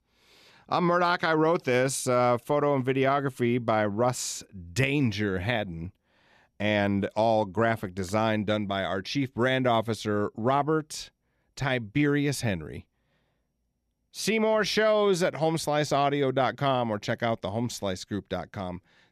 I'm Murdoch. I wrote this. Uh, photo and videography by Russ Danger Hadden, and all graphic design done by our chief brand officer, Robert Tiberius Henry. See more shows at HomesliceAudio.com or check out the HomesliceGroup.com.